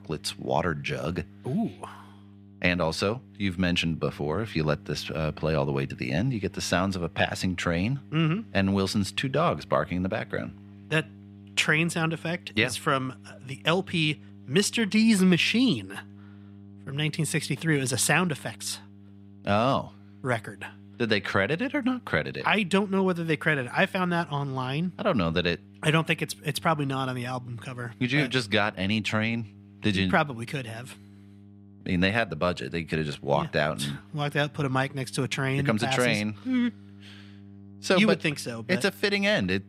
water jug ooh and also, you've mentioned before, if you let this uh, play all the way to the end, you get the sounds of a passing train mm-hmm. and Wilson's two dogs barking in the background. That train sound effect yeah. is from the LP "Mr. D's Machine" from 1963. It was a sound effects. Oh, record. Did they credit it or not credit it? I don't know whether they credit. it. I found that online. I don't know that it. I don't think it's. It's probably not on the album cover. Did you have just got any train? Did you probably you? could have. I mean, they had the budget. They could have just walked yeah. out and walked out, put a mic next to a train. Here comes passes. a train. Mm. So you but would think so. But it's a fitting end